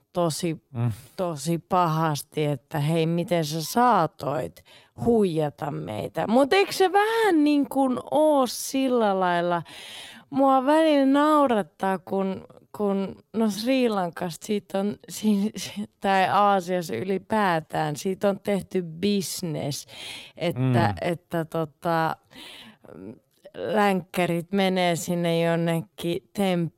tosi, tosi, pahasti, että hei, miten sä saatoit huijata meitä. Mutta eikö se vähän niin kuin oo sillä lailla, mua välillä naurattaa, kun, kun no Sri Lankasta, siitä on, siitä, tai Aasiassa ylipäätään, siitä on tehty business, että, mm. että, että tota, länkkärit menee sinne jonnekin